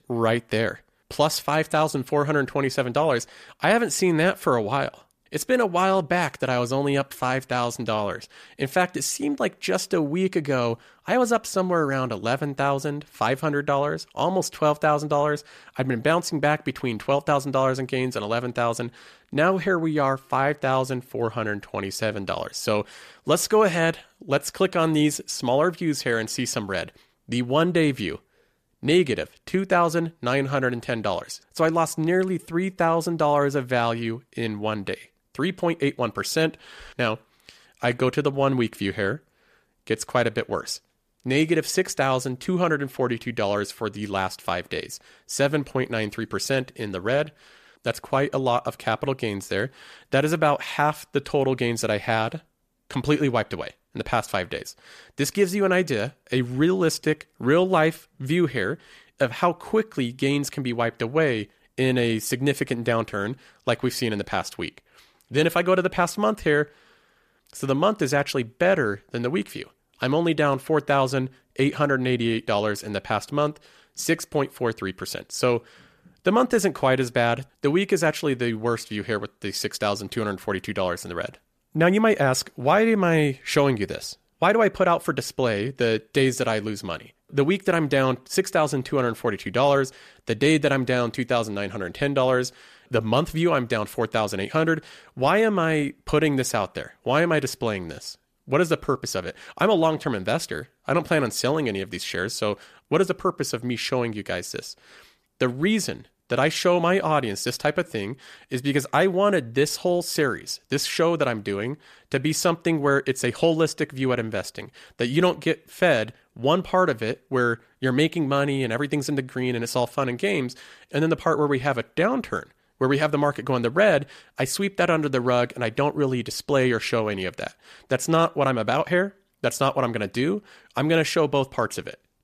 right there. Plus $5,427. I haven't seen that for a while. It's been a while back that I was only up $5,000. In fact, it seemed like just a week ago, I was up somewhere around $11,500, almost $12,000. I've been bouncing back between $12,000 in gains and $11,000. Now here we are, $5,427. So let's go ahead, let's click on these smaller views here and see some red. The one day view, negative $2,910. So I lost nearly $3,000 of value in one day. 3.81%. Now, I go to the one week view here, gets quite a bit worse. Negative $6,242 for the last five days, 7.93% in the red. That's quite a lot of capital gains there. That is about half the total gains that I had completely wiped away in the past five days. This gives you an idea, a realistic, real life view here of how quickly gains can be wiped away in a significant downturn like we've seen in the past week. Then, if I go to the past month here, so the month is actually better than the week view. I'm only down $4,888 in the past month, 6.43%. So the month isn't quite as bad. The week is actually the worst view here with the $6,242 in the red. Now, you might ask, why am I showing you this? Why do I put out for display the days that I lose money? The week that I'm down $6,242, the day that I'm down $2,910, the month view, I'm down $4,800. Why am I putting this out there? Why am I displaying this? What is the purpose of it? I'm a long term investor. I don't plan on selling any of these shares. So, what is the purpose of me showing you guys this? The reason that i show my audience this type of thing is because i wanted this whole series this show that i'm doing to be something where it's a holistic view at investing that you don't get fed one part of it where you're making money and everything's in the green and it's all fun and games and then the part where we have a downturn where we have the market going the red i sweep that under the rug and i don't really display or show any of that that's not what i'm about here that's not what i'm going to do i'm going to show both parts of it